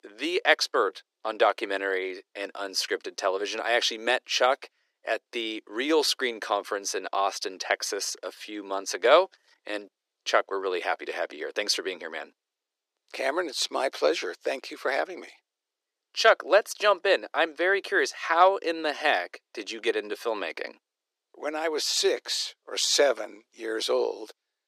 the expert on documentary and unscripted television. I actually met Chuck at the Real Screen Conference in Austin, Texas, a few months ago. And Chuck, we're really happy to have you here. Thanks for being here, man. Cameron, it's my pleasure. Thank you for having me. Chuck, let's jump in. I'm very curious how in the heck did you get into filmmaking? When I was six or seven years old,